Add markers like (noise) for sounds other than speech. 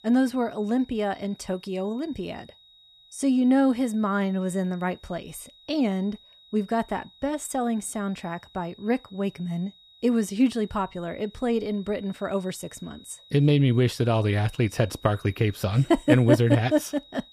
and those were olympia and tokyo olympiad so you know his mind was in the right place and we've got that best-selling soundtrack by rick wakeman it was hugely popular. It played in Britain for over six months. It made me wish that all the athletes had sparkly capes on (laughs) and wizard hats. (laughs)